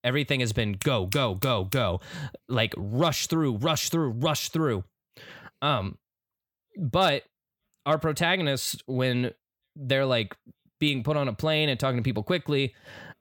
everything has been go, go, go, go. Like rush through, rush through, rush through. Um but our protagonist when they're like being put on a plane and talking to people quickly.